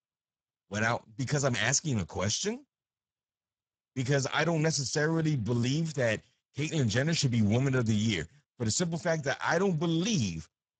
Without because I'm asking a question. Because I don't necessarily believe that Caitlyn Jenner should be Woman of the Year for the simple fact that I don't believe